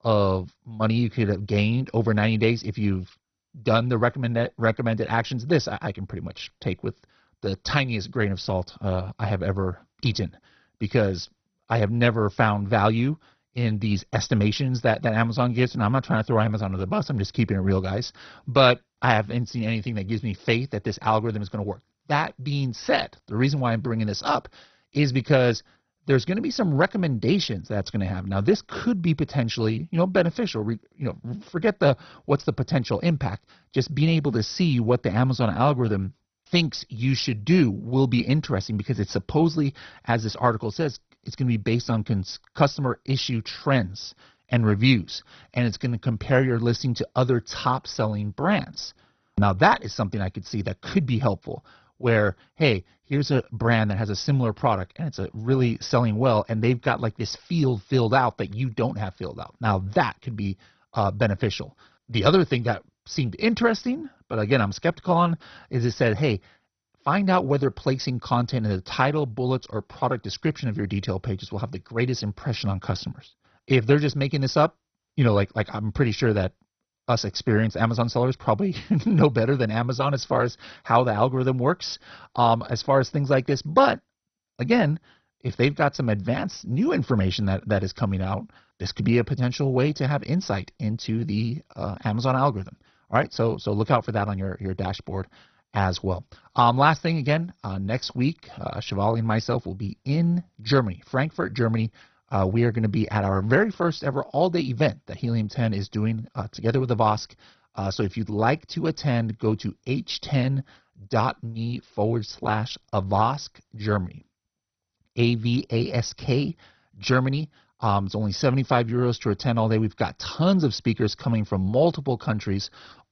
of money you could have gained over 90 days if you've done the recommended recommended actions. This I, I can pretty much take with the tiniest grain of salt uh, I have ever eaten, because I have never found value in these estimations that that Amazon gives. And I'm not trying to throw Amazon under the bus. I'm just keeping it real, guys. But I haven't seen anything that gives me faith that this algorithm is going to work. That being said, the reason why I'm bringing this up is because there's going to be some recommendations that's going to have now this could be potentially you know beneficial you know forget the what's the potential impact just being able to see what the amazon algorithm thinks you should do will be interesting because it's supposedly as this article says it's going to be based on cons- customer issue trends and reviews and it's going to compare your listing to other top selling brands now that is something i could see that could be helpful where hey, here's a brand that has a similar product and it's a really selling well, and they've got like this field filled out that you don't have filled out. Now that could be uh, beneficial. The other thing that seemed interesting, but again I'm skeptical on, is it said hey, find out whether placing content in the title, bullets, or product description of your detail pages will have the greatest impression on customers. If they're just making this up, you know like like I'm pretty sure that. Us experienced Amazon sellers probably know better than Amazon as far as how the algorithm works, um, as far as things like this. But again, if they've got some advanced new information that that is coming out, this could be a potential way to have insight into the uh, Amazon algorithm. All right, so so look out for that on your your dashboard as well. Um, last thing, again, uh, next week, uh, Shivali and myself will be in Germany, Frankfurt, Germany. Uh, we are going to be at our very first ever all day event that Helium 10 is doing uh, together with Avosk. Uh, so if you'd like to attend, go to h10.me forward slash Avosk, Germany. A V A S K, Germany. It's only 75 euros to attend all day. We've got tons of speakers coming from multiple countries